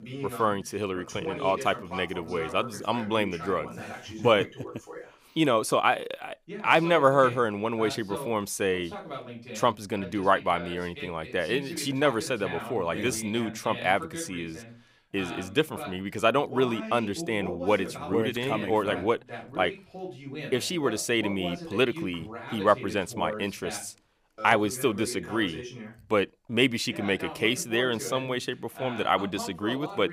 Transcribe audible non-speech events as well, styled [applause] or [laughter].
referring to Hillary Clinton in all type of negative ways. I just I'm blame the drugs, but [laughs] you know. So I, I I've never heard her in one way, shape, or form say. Trump is going to do right by me or anything like that. And she never said that before. Like yeah. this new Trump advocacy is, is is different for me because I don't really understand what it's rooted it's in coming or like from. what like, if she were to say to me politically he represents my interests, I would still disagree. But maybe she could make a case there in some way, shape, or form that I would disagree with. But